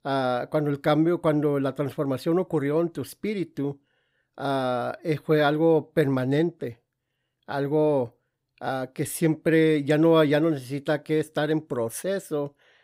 cuando el cambio, cuando la transformación ocurrió en tu espíritu, uh, fue algo permanente, algo uh, que siempre ya no ya no necesita que estar en proceso